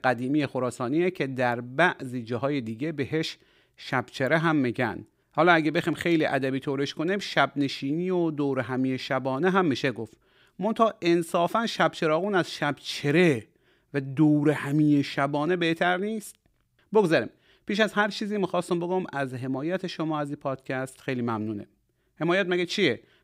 قدیمی خراسانیه که در بعضی جاهای دیگه بهش شبچره هم میگن حالا اگه بخیم خیلی ادبی تورش کنیم شبنشینی و دور همی شبانه هم میشه گفت تا انصافا شب چراغون از شبچره و دور همی شبانه بهتر نیست بگذریم پیش از هر چیزی میخواستم بگم از حمایت شما از این پادکست خیلی ممنونه حمایت مگه چیه